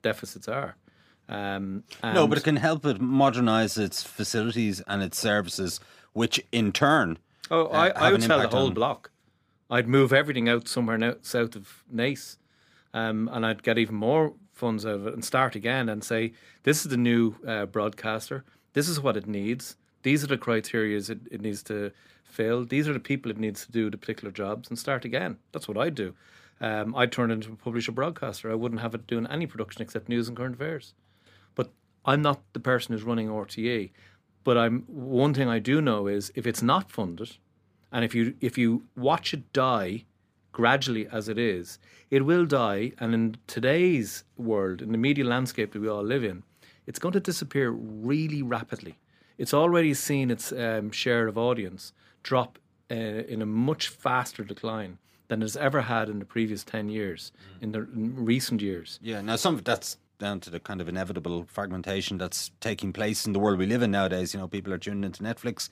deficits are. Um, and no, but it can help it modernise its facilities and its services, which in turn oh uh, I, I would sell the whole block. I'd move everything out somewhere now, south of Nice, um, and I'd get even more funds out of it and start again and say this is the new uh, broadcaster. This is what it needs. These are the criteria it, it needs to fill. These are the people it needs to do the particular jobs and start again. That's what I'd do. Um, I'd turn it into a publisher, broadcaster. I wouldn't have it doing any production except news and current affairs. But I'm not the person who's running RTE. But I'm, one thing I do know is if it's not funded and if you, if you watch it die gradually as it is, it will die. And in today's world, in the media landscape that we all live in, it's going to disappear really rapidly. It's already seen its um, share of audience drop uh, in a much faster decline than it has ever had in the previous ten years. Mm. In the recent years, yeah. Now some of that's down to the kind of inevitable fragmentation that's taking place in the world we live in nowadays. You know, people are tuning into Netflix,